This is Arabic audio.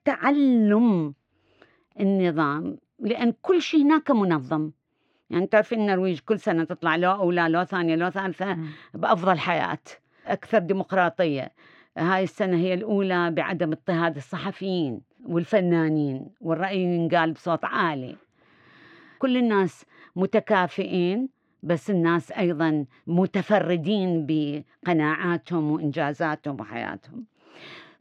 تعلم النظام لأن كل شيء هناك منظم يعني تعرف النرويج كل سنة تطلع له أولى لا لو ثانية لو ثالثة ثاني ثاني بأفضل حياة أكثر ديمقراطية هاي السنة هي الأولى بعدم اضطهاد الصحفيين والفنانين والرأي ينقال بصوت عالي كل الناس متكافئين بس الناس أيضا متفردين بقناعاتهم وإنجازاتهم وحياتهم